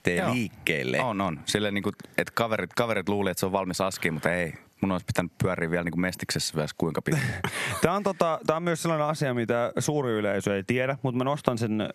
Joo. liikkeelle. On, on. Silleen, niin että kaverit, kaverit luulivat, että se on valmis aski mutta ei mun olisi pitänyt vielä niin kuin mestiksessä väsi, kuinka pitää. Tämä on, tota, on, myös sellainen asia, mitä suuri yleisö ei tiedä, mutta mä nostan sen